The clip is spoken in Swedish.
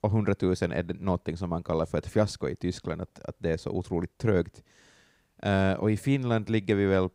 och hundratusen är något som man kallar för ett fiasko i Tyskland, att, att det är så otroligt trögt. Eh, och i Finland ligger vi väl